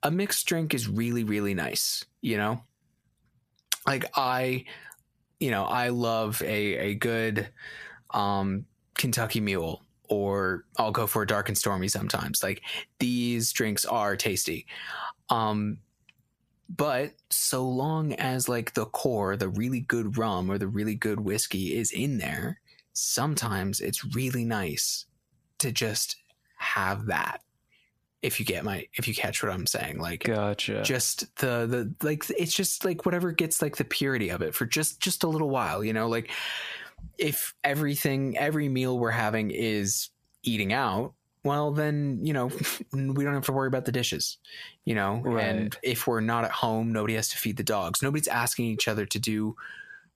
a mixed drink is really, really nice, you know. Like I, you know, I love a a good um, Kentucky mule. Or I'll go for a dark and stormy sometimes. Like these drinks are tasty. Um but so long as like the core, the really good rum or the really good whiskey is in there, sometimes it's really nice to just have that. If you get my if you catch what I'm saying. Like gotcha. just the the like it's just like whatever gets like the purity of it for just just a little while, you know, like if everything every meal we're having is eating out well then you know we don't have to worry about the dishes you know right. and if we're not at home nobody has to feed the dogs nobody's asking each other to do